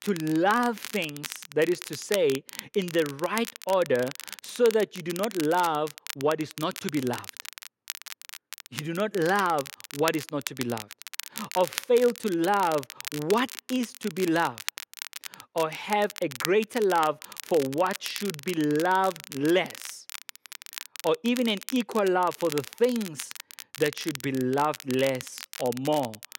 To love things, that is to say, in the right order, so that you do not love what is not to be loved. You do not love what is not to be loved. Or fail to love what is to be loved. Or have a greater love for what should be loved less, or even an equal love for the things that should be loved less or more,